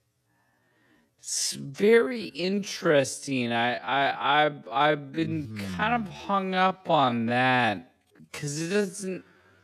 it's very interesting. I I have been mm-hmm. kind of hung up on that because it doesn't